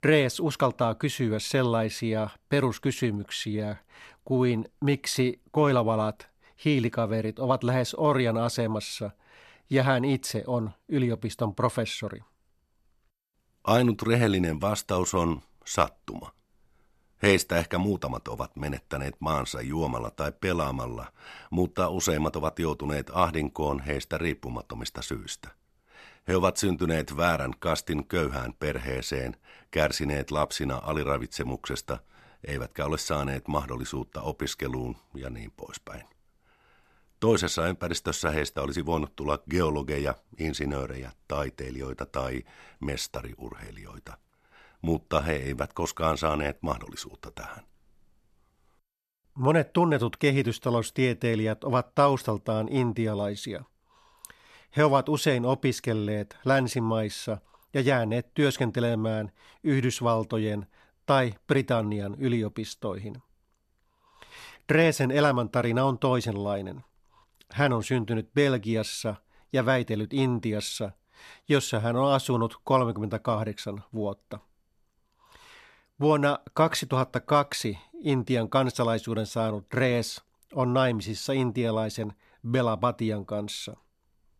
Rees uskaltaa kysyä sellaisia peruskysymyksiä kuin miksi koilavalat, hiilikaverit ovat lähes orjan asemassa ja hän itse on yliopiston professori. Ainut rehellinen vastaus on sattuma. Heistä ehkä muutamat ovat menettäneet maansa juomalla tai pelaamalla, mutta useimmat ovat joutuneet ahdinkoon heistä riippumattomista syistä. He ovat syntyneet väärän kastin köyhään perheeseen, kärsineet lapsina aliravitsemuksesta, eivätkä ole saaneet mahdollisuutta opiskeluun ja niin poispäin. Toisessa ympäristössä heistä olisi voinut tulla geologeja, insinöörejä, taiteilijoita tai mestariurheilijoita mutta he eivät koskaan saaneet mahdollisuutta tähän. Monet tunnetut kehitystaloustieteilijät ovat taustaltaan intialaisia. He ovat usein opiskelleet länsimaissa ja jääneet työskentelemään Yhdysvaltojen tai Britannian yliopistoihin. Dresen elämäntarina on toisenlainen. Hän on syntynyt Belgiassa ja väitellyt Intiassa, jossa hän on asunut 38 vuotta. Vuonna 2002 Intian kansalaisuuden saanut Rees on naimisissa intialaisen Bela Bhatian kanssa.